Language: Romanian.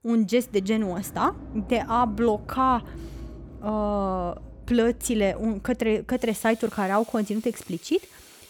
un gest de genul ăsta de a bloca uh, plățile un, către, către site-uri care au conținut explicit.